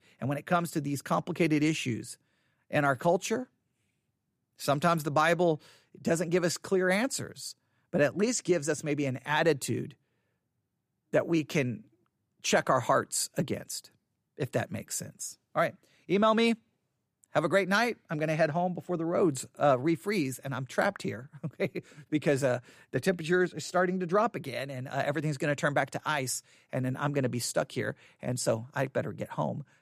And when it comes to these complicated issues in our culture, sometimes the Bible doesn't give us clear answers but at least gives us maybe an attitude that we can check our hearts against if that makes sense. All right email me have a great night i'm going to head home before the roads uh, refreeze and i'm trapped here okay, because uh, the temperatures are starting to drop again and uh, everything's going to turn back to ice and then i'm going to be stuck here and so i better get home